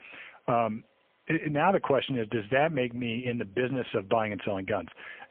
Um, now the question is, does that make me in the business of buying and selling guns?